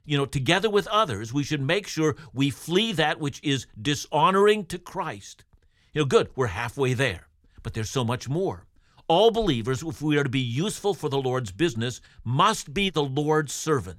you know together with others we should make sure we flee that which is dishonoring to christ you know good we're halfway there but there's so much more all believers if we are to be useful for the lord's business must be the lord's